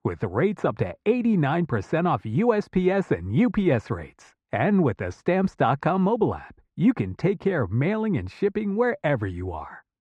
with rates up to 89% off USPS and UPS rates. And with the stamps.com mobile app, you can take care of mailing and shipping wherever you are.